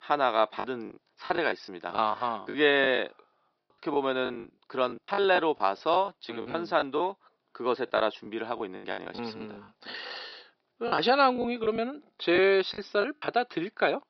한화가 받은 사례가 있습니다. 아하. 그게 어떻게 보면은 그런 판례로 봐서 지금 음. 현산도 그것에 따라 준비를 하고 있는 게 아닌가 싶습니다. 음흠. 그럼 아시아나항공이 그러면 제 실사를 받아들일까요?